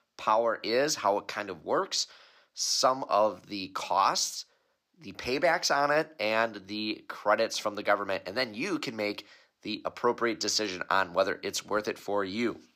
power is how it kind of works some of the costs the paybacks on it and the credits from the government. And then you can make the appropriate decision on whether it's worth it for you.